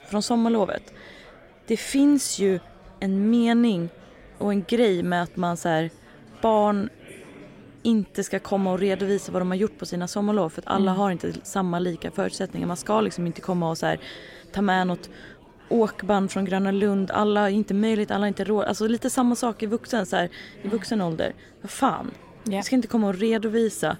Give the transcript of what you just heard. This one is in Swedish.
från sommarlovet. Det finns ju en mening och en grej med att man... Så här, barn inte ska komma och redovisa vad de har gjort på sina sommarlov. För att alla mm. har inte samma lika förutsättningar. Man ska liksom inte komma och så här, ta med något... Åkband från Gröna Lund, alla är inte möjligt alla är inte råd. Alltså lite samma sak i vuxen så här, i ålder. Vad fan, vi yeah. ska inte komma och redovisa.